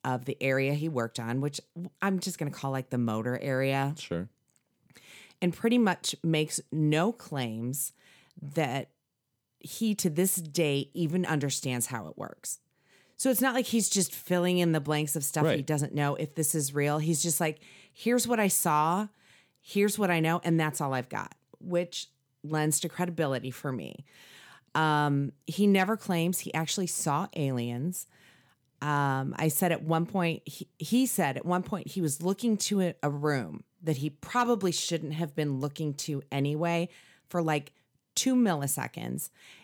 of the area he worked on, which I'm just going to call like the motor area. Sure. And pretty much makes no claims that he to this day even understands how it works. So it's not like he's just filling in the blanks of stuff right. that he doesn't know if this is real. He's just like here's what I saw, here's what I know and that's all I've got, which lends to credibility for me. Um he never claims he actually saw aliens. Um I said at one point he, he said at one point he was looking to a room that he probably shouldn't have been looking to anyway for like Two milliseconds,